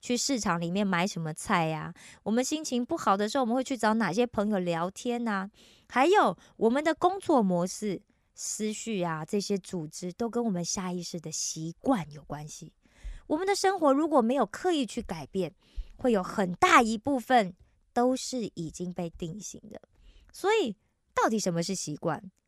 去市场里面买什么菜呀、啊？我们心情不好的时候，我们会去找哪些朋友聊天呐、啊？还有我们的工作模式、思绪啊，这些组织都跟我们下意识的习惯有关系。我们的生活如果没有刻意去改变，会有很大一部分都是已经被定型的。所以，到底什么是习惯